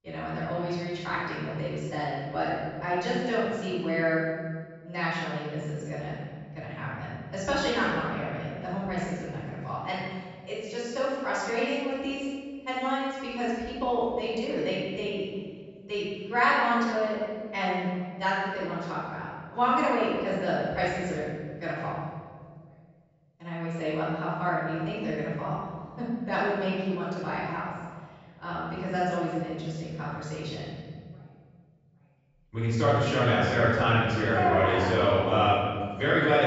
you know and they're always retracting what they've said but i just don't see where nationally this is gonna gonna happen especially not in our area the home prices are not gonna fall and it's just so frustrating with these headlines because people they do they they they grab onto it and that's what they want to talk about well i'm gonna wait because the prices are gonna fall and I always say, well, how far do you think they're going to fall? that would make you want to buy a house, um, because that's always an interesting conversation. Right, right. We can start the show now. Sarah Timon's here, everybody. Sarah. So, uh, very glad to